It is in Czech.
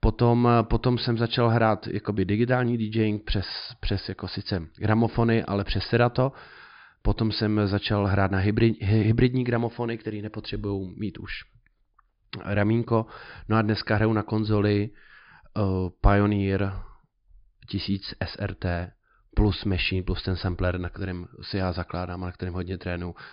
potom, potom jsem začal hrát jakoby digitální DJing přes, přes jako sice gramofony, ale přes Serato. Potom jsem začal hrát na hybrid, hybridní gramofony, který nepotřebují mít už ramínko. No a dneska hraju na konzoli Pioneer 1000 SRT plus machine, plus ten sampler, na kterém si já zakládám a na kterém hodně trénu,